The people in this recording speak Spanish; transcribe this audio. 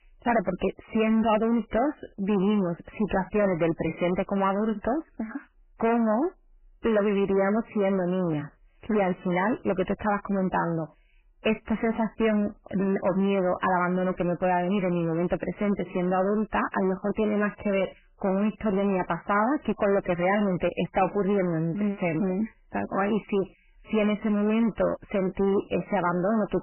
Claro, porque siendo adultos vivimos situaciones del presente como adultos, Ajá. como lo viviríamos siendo niñas. Claro. Y al final, lo que tú estabas comentando, esta sensación o miedo al abandono que me pueda venir en mi momento presente siendo adulta, a lo mejor tiene más que ver con una historia mía pasada que con lo que realmente está ocurriendo en mi presente. Mm, mm, tal cual. Y si, si en ese momento sentí ese abandono, que